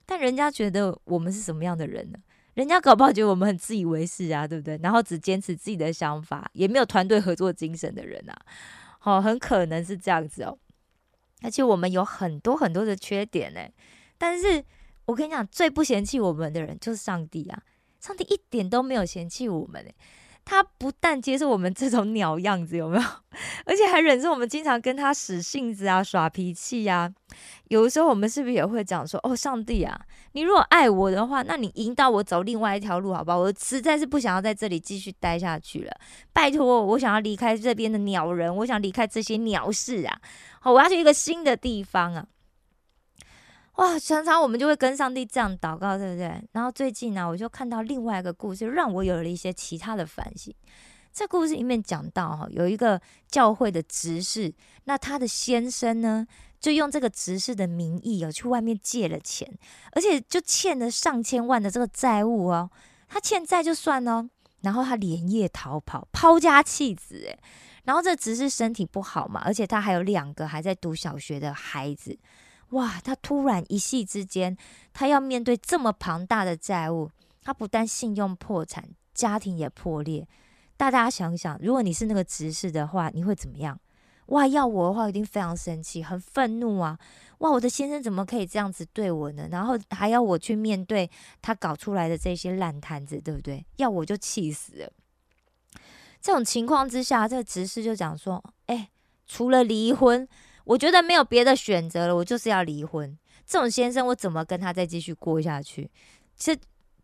但人家觉得我们是什么样的人呢、啊？人家搞不好觉得我们很自以为是啊，对不对？然后只坚持自己的想法，也没有团队合作精神的人啊。哦，很可能是这样子哦，而且我们有很多很多的缺点呢，但是我跟你讲，最不嫌弃我们的人就是上帝啊，上帝一点都没有嫌弃我们他不但接受我们这种鸟样子有没有，而且还忍受我们经常跟他使性子啊、耍脾气啊。有的时候我们是不是也会讲说？哦，上帝啊，你如果爱我的话，那你引导我走另外一条路，好吧好？我实在是不想要在这里继续待下去了。拜托，我想要离开这边的鸟人，我想离开这些鸟事啊。好，我要去一个新的地方啊。哇，常常我们就会跟上帝这样祷告，对不对？然后最近呢、啊，我就看到另外一个故事，让我有了一些其他的反省。这故事里面讲到，哈，有一个教会的执事，那他的先生呢，就用这个执事的名义，哦，去外面借了钱，而且就欠了上千万的这个债务哦。他欠债就算哦，然后他连夜逃跑，抛家弃子，诶，然后这执事身体不好嘛，而且他还有两个还在读小学的孩子。哇！他突然一夕之间，他要面对这么庞大的债务，他不但信用破产，家庭也破裂。大家想一想，如果你是那个执事的话，你会怎么样？哇！要我的话，一定非常生气，很愤怒啊！哇！我的先生怎么可以这样子对我呢？然后还要我去面对他搞出来的这些烂摊子，对不对？要我就气死了。这种情况之下，这个执事就讲说：“哎，除了离婚。”我觉得没有别的选择了，我就是要离婚。这种先生，我怎么跟他再继续过下去？这